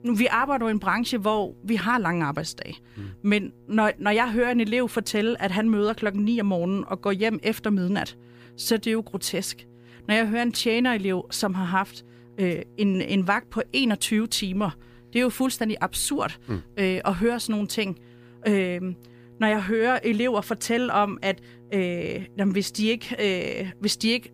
Vi arbejder jo i en branche, hvor vi har lange arbejdsdage. Mm. Men når, når jeg hører en elev fortælle, at han møder klokken 9 om morgenen og går hjem efter midnat, så det er det jo grotesk. Når jeg hører en tjenerelev, som har haft øh, en, en vagt på 21 timer, det er jo fuldstændig absurd mm. øh, at høre sådan nogle ting. Øh, når jeg hører elever fortælle om, at øh, jamen, hvis de ikke, øh, hvis de ikke